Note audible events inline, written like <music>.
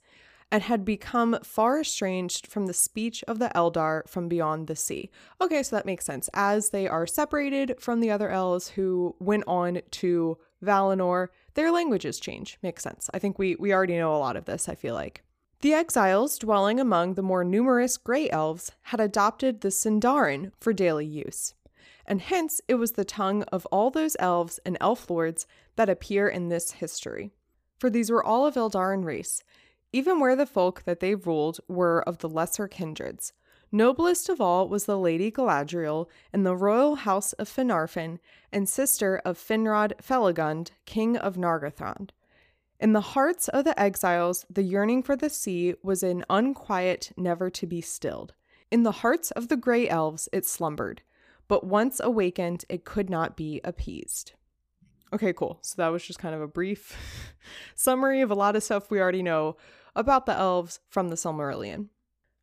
and had become far estranged from the speech of the eldar from beyond the sea okay so that makes sense as they are separated from the other elves who went on to valinor their languages change makes sense i think we we already know a lot of this i feel like the exiles dwelling among the more numerous grey elves had adopted the Sindarin for daily use, and hence it was the tongue of all those elves and elf lords that appear in this history. For these were all of Eldarin race, even where the folk that they ruled were of the lesser kindreds. Noblest of all was the Lady Galadriel in the royal house of Finarfin and sister of Finrod Felagund, king of Nargothrond. In the hearts of the exiles, the yearning for the sea was an unquiet, never to be stilled. In the hearts of the gray elves, it slumbered, but once awakened, it could not be appeased. Okay, cool. So that was just kind of a brief <laughs> summary of a lot of stuff we already know about the elves from the Silmarillion.